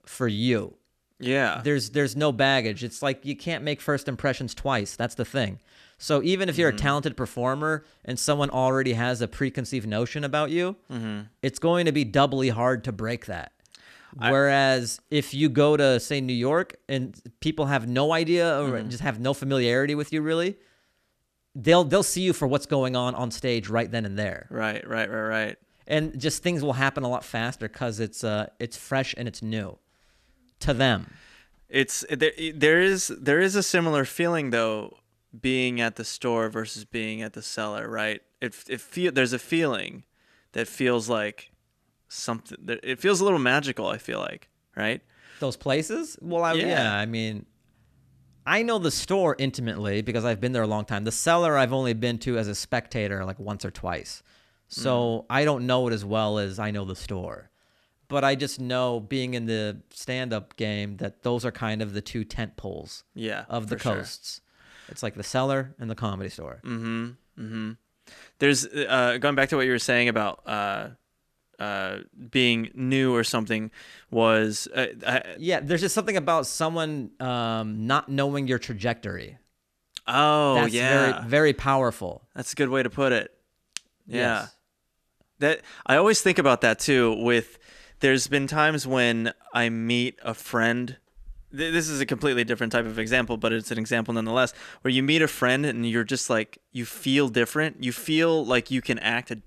for you. Yeah. There's there's no baggage. It's like you can't make first impressions twice. That's the thing. So even if you're mm-hmm. a talented performer and someone already has a preconceived notion about you, mm-hmm. it's going to be doubly hard to break that whereas I, if you go to say new york and people have no idea or mm-hmm. just have no familiarity with you really they'll they'll see you for what's going on on stage right then and there right right right right and just things will happen a lot faster cuz it's uh, it's fresh and it's new to them it's, there, there is there is a similar feeling though being at the store versus being at the seller right if, if feel, there's a feeling that feels like Something that it feels a little magical, I feel like, right? Those places? Well I yeah. yeah, I mean I know the store intimately because I've been there a long time. The cellar I've only been to as a spectator like once or twice. So mm. I don't know it as well as I know the store. But I just know, being in the stand up game, that those are kind of the two tent poles yeah, of the coasts. Sure. It's like the cellar and the comedy store. Mm-hmm. Mm-hmm. There's uh going back to what you were saying about uh uh being new or something was uh, I, yeah, there's just something about someone um not knowing your trajectory, oh that's yeah, very, very powerful, that's a good way to put it, yeah yes. that I always think about that too, with there's been times when I meet a friend this is a completely different type of example but it's an example nonetheless where you meet a friend and you're just like you feel different you feel like you can act a